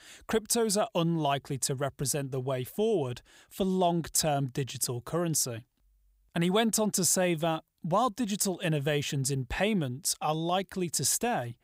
cryptos are unlikely to represent the way forward for long-term digital currency. And he went on to say that while digital innovations in payments are likely to stay,